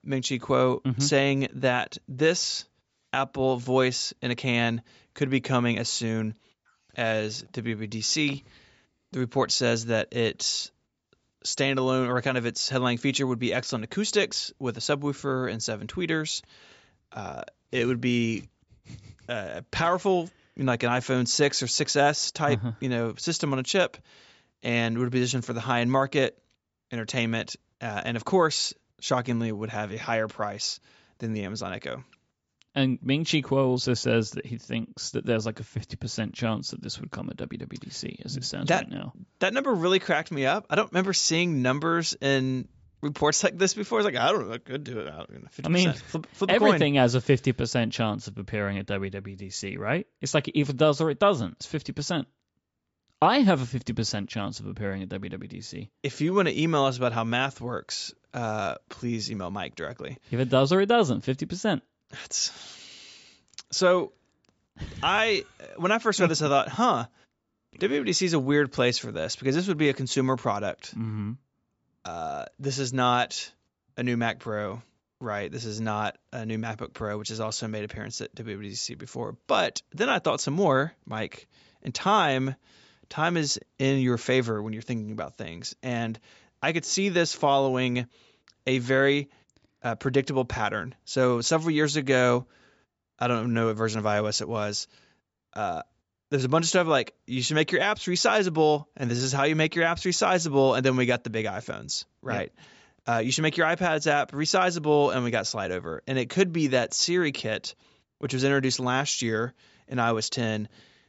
uh chi quote mm-hmm. saying that this apple voice in a can could be coming as soon as WWDC the report says that it's Standalone or kind of its headline feature would be excellent acoustics with a subwoofer and seven tweeters. Uh, it would be uh, powerful, like an iPhone six or 6S type uh-huh. you know system on a chip, and would be positioned for the high end market, entertainment, uh, and of course, shockingly, would have a higher price than the Amazon Echo. And Ming Chi Kuo also says that he thinks that there's like a 50% chance that this would come at WWDC, as it sounds that, right now. That number really cracked me up. I don't remember seeing numbers in reports like this before. It's like, I don't know. I could do it. I, don't know. 50%. I mean, flip, flip everything the has a 50% chance of appearing at WWDC, right? It's like it either does or it doesn't. It's 50%. I have a 50% chance of appearing at WWDC. If you want to email us about how math works, uh, please email Mike directly. If it does or it doesn't. 50%. That's so. I when I first saw this, I thought, "Huh, WBDC is a weird place for this because this would be a consumer product. Mm-hmm. Uh, this is not a new Mac Pro, right? This is not a new MacBook Pro, which has also made appearance at WBDC before." But then I thought some more, Mike. And time, time is in your favor when you're thinking about things, and I could see this following a very. A predictable pattern. So several years ago, I don't know what version of iOS it was. Uh, there's a bunch of stuff like you should make your apps resizable, and this is how you make your apps resizable. And then we got the big iPhones, right? Yeah. Uh, you should make your iPads app resizable, and we got slide over. And it could be that SiriKit, which was introduced last year in iOS 10,